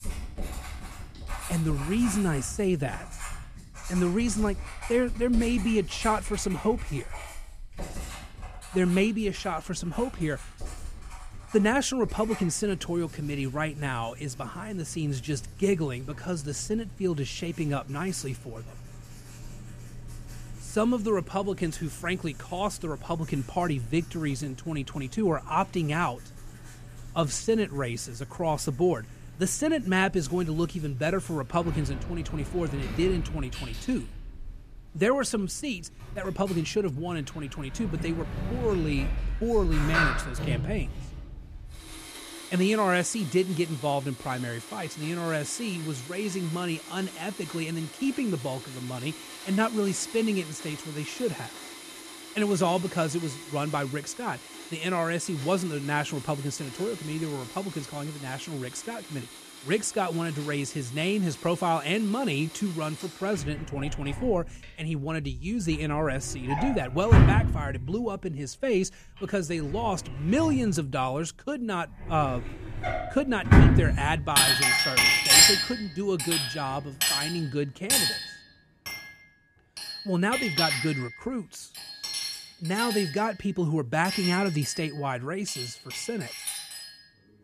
And the reason I say that, and the reason, like, there, there may be a shot for some hope here. There may be a shot for some hope here. The National Republican Senatorial Committee right now is behind the scenes just giggling because the Senate field is shaping up nicely for them. Some of the Republicans who, frankly, cost the Republican Party victories in 2022 are opting out of Senate races across the board. The Senate map is going to look even better for Republicans in 2024 than it did in 2022. There were some seats that Republicans should have won in 2022, but they were poorly, poorly managed, those campaigns. And the NRSC didn't get involved in primary fights. And the NRSC was raising money unethically and then keeping the bulk of the money and not really spending it in states where they should have. And it was all because it was run by Rick Scott. The NRSC wasn't the National Republican Senatorial Committee. There were Republicans calling it the National Rick Scott Committee. Rick Scott wanted to raise his name, his profile, and money to run for president in 2024. And he wanted to use the NRSC to do that. Well, it backfired. It blew up in his face because they lost millions of dollars, could not, uh, could not keep their ad buys in certain states, they couldn't do a good job of finding good candidates. Well, now they've got good recruits. Now they've got people who are backing out of these statewide races for Senate.